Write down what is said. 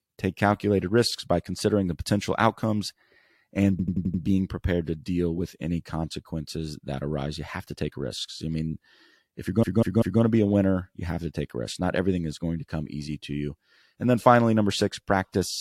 Take calculated risks by considering the potential outcomes and being prepared to deal with any consequences that arise. You have to take risks. I mean. If you're going to be a winner, you have to take a risk. Not everything is going to come easy to you. And then finally, number six, practice